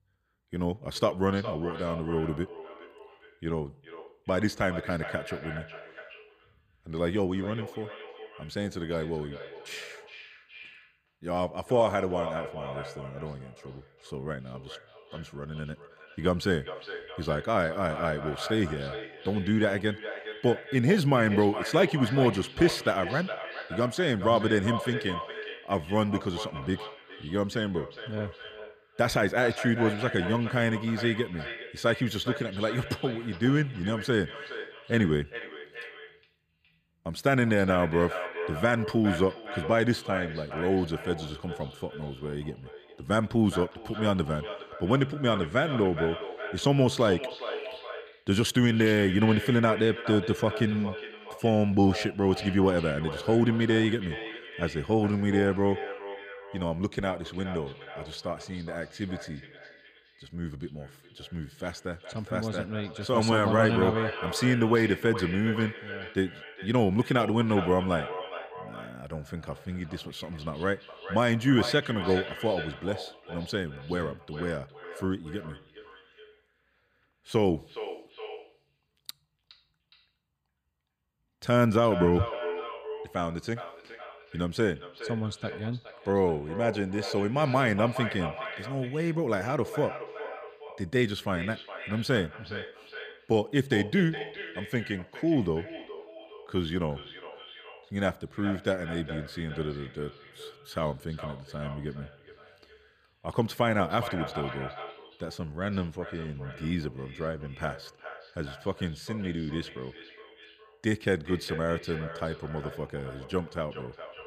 You know, I stop running. I walk down the road a bit. You know, by this time they kind of catch up with me. And they're like, yo, what are you running for? I'm saying to the guy, Well, Yo, I thought I had a warrant out for my arrest. And I don't wanna get in trouble. So right now I'm just I'm just running in it. You got what I'm saying? He's like, all right, all right, all right. Well, stay here. Don't do that again. But in his mind, bro, it's like he was more just pissed that I ran. You know what I'm saying? Rather than him thinking I've run because of something big. You get what I'm saying, bro? Yeah. That's how his attitude was. It was like a young kind of geezer, you get me? It's like he was just looking at me like, yo, bro, what are you doing? You know what I'm saying? Anyway, I'm standing there now, bro. The van pulls up, cause by this time, like loads of feds have just come from fuck knows where you get me. The van pulls up, they put me on the van. But when they put me on the van though, bro, it's almost like they're just doing their, you know, when they're filling out their the fucking form bullshit, bro, to give you whatever, and they're just holding me there, you get me? As they're holding me there, bro, you know, I'm looking out this window. I just start seeing the activity just move a bit more, just move faster. Something faster. wasn't just so I'm right, just somewhere right, bro. I'm seeing the way the feds are moving. Yeah. They, you know, I'm looking out the window, bro, I'm like, Nah, I don't think I think This what something's not right. Mind you, a second ago I thought I was blessed. You know what I'm saying? Where I'm, the way I threw it. You get me? So turns out, bro, they found the thing. You know what I'm saying? Someone stuck you in. Bro, imagine this. So in my mind, I'm thinking there's no way, bro. Like how the fuck did they just find that? You know what I'm saying? Mm-hmm. But if they do, I'm thinking cool though, because you know. So you gonna have to prove that and A, B, and C and da That's how I'm thinking at the time. You get me? I come to find out afterwards, though, bro, that some random fucking geezer, bro, driving past has fucking sent me do this, bro. Dickhead, good Samaritan type of motherfucker has jumped out, bro,